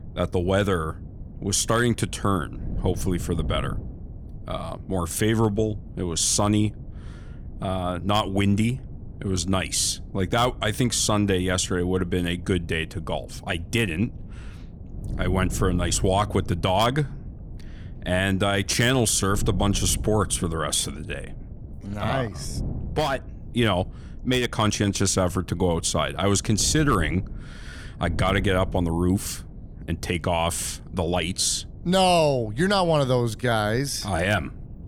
that the weather was starting to turn, hopefully for the better. Uh, more favorable. It was sunny, uh, not windy. It was nice. Like that, I think Sunday yesterday would have been a good day to golf. I didn't. I went for a nice walk with the dog and I channel surfed a bunch of sports for the rest of the day. Nice. Uh, but, you know, made a conscientious effort to go outside. I was considering I got to get up on the roof and take off the lights. No, you're not one of those guys. I am.